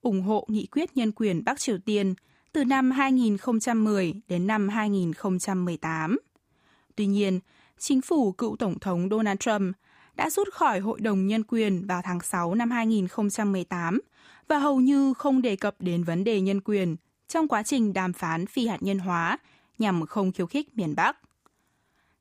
ủng hộ nghị quyết nhân quyền bắc triều tiên từ năm 2010 đến năm 2018. Tuy nhiên, chính phủ cựu tổng thống Donald Trump đã rút khỏi Hội đồng Nhân quyền vào tháng 6 năm 2018 và hầu như không đề cập đến vấn đề nhân quyền trong quá trình đàm phán phi hạt nhân hóa nhằm không khiêu khích miền Bắc.